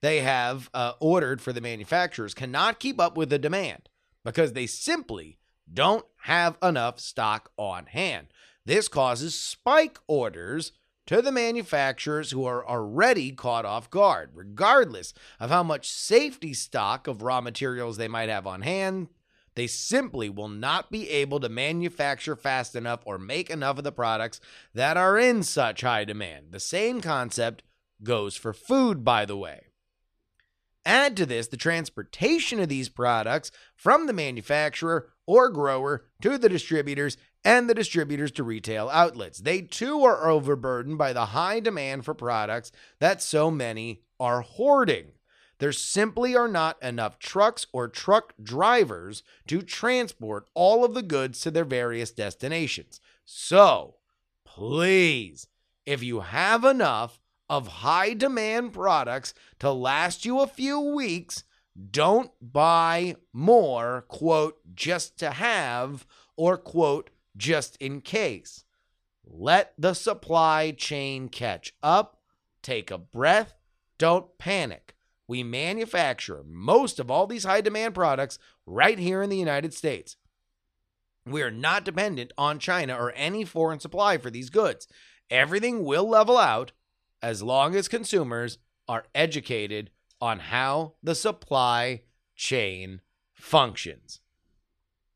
they have uh, ordered for the manufacturers, cannot keep up with the demand because they simply don't have enough stock on hand. This causes spike orders to the manufacturers who are already caught off guard, regardless of how much safety stock of raw materials they might have on hand. They simply will not be able to manufacture fast enough or make enough of the products that are in such high demand. The same concept goes for food, by the way. Add to this the transportation of these products from the manufacturer or grower to the distributors and the distributors to retail outlets. They too are overburdened by the high demand for products that so many are hoarding. There simply are not enough trucks or truck drivers to transport all of the goods to their various destinations. So, please, if you have enough of high demand products to last you a few weeks, don't buy more, quote, just to have or, quote, just in case. Let the supply chain catch up. Take a breath. Don't panic. We manufacture most of all these high demand products right here in the United States. We are not dependent on China or any foreign supply for these goods. Everything will level out as long as consumers are educated on how the supply chain functions.